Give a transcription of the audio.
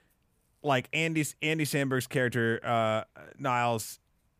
like Andy's, Andy Samberg's character, uh, Niles,